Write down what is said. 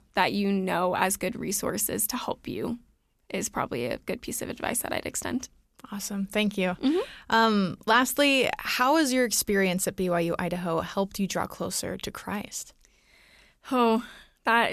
that you know as good resources to help you is probably a good piece of advice that I'd extend. Awesome. Thank you. Mm-hmm. Um, lastly, how has your experience at BYU Idaho helped you draw closer to Christ? Oh, that